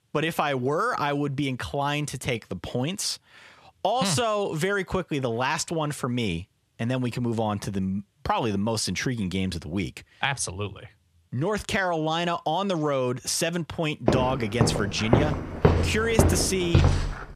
but if I were, I would be inclined to take the points. Also, hmm. very quickly, the last one for me, and then we can move on to the probably the most intriguing games of the week. Absolutely. North Carolina on the road, seven-point dog against Virginia. Curious to see